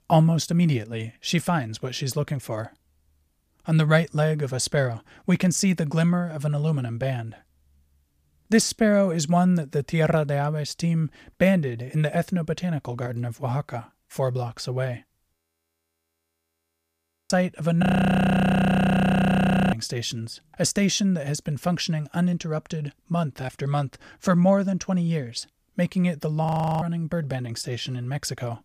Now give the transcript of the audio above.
Almost immediately, she finds what she's looking for. On the right leg of a sparrow, we can see the glimmer of an aluminum band. This sparrow is one that the Tierra de Aves team banded in the ethnobotanical garden of Oaxaca four blocks away. site of another banding stations, a station that has been functioning uninterrupted month after month for more than 20 years, making it the longest running bird banding station in Mexico.